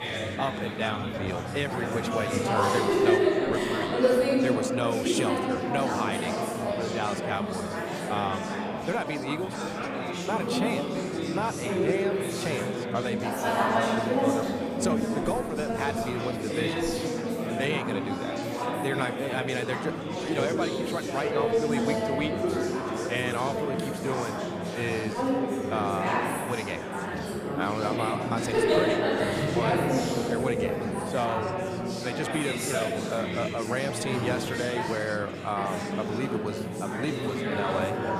up and down the field. Every which way you turn, there was no reprieve, there was no shelter, no hiding for the Dallas Cowboys. Um, They're not beating the Eagles, not a chance. Not a damn chance. Are they beating the uh, Are they the Philadelphia? So the goal for them had to be to win the division. They ain't gonna do that. They're not. I mean, they're just. You know, everybody keeps writing writing off Philly week to week, and all Philly keeps doing is um, winning games. Mm-hmm. I don't. I'm not. I'm not saying it's pretty, but they're winning games. So, and they just beat a you know a, a Rams team yesterday, where um, I believe it was I believe it was in L. A.